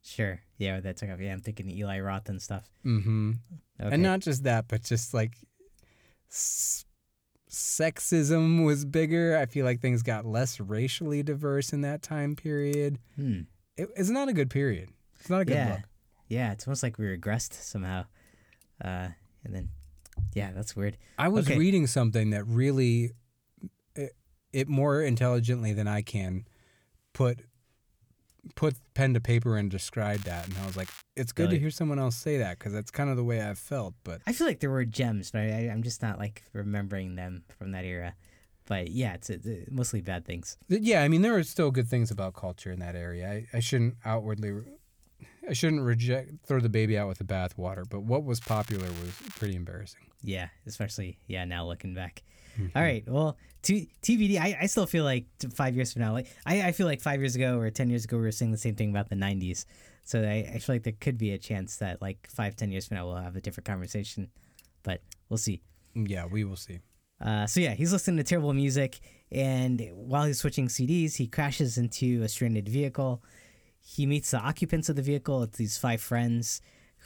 it sure sure yeah that's like yeah, i'm thinking eli roth and stuff mm-hmm. okay. and not just that but just like sp- Sexism was bigger. I feel like things got less racially diverse in that time period. Hmm. It, it's not a good period. It's not a good yeah. book. Yeah, it's almost like we regressed somehow. Uh, and then, yeah, that's weird. I was okay. reading something that really, it, it more intelligently than I can put put pen to paper and describe that. And I was like it's good to hear someone else say that because that's kind of the way i felt but i feel like there were gems but right? i'm just not like remembering them from that era but yeah it's, it's, it's mostly bad things yeah i mean there are still good things about culture in that area i, I shouldn't outwardly re- I shouldn't reject throw the baby out with the bath water but what was popular was pretty embarrassing yeah especially yeah now looking back mm-hmm. all right well to TVD I, I still feel like t- five years from now like I, I feel like five years ago or ten years ago we were saying the same thing about the 90s so I, I feel like there could be a chance that like five ten years from now we'll have a different conversation but we'll see yeah we will see uh so yeah he's listening to terrible music and while he's switching CDs he crashes into a stranded vehicle he meets the occupants of the vehicle it's these five friends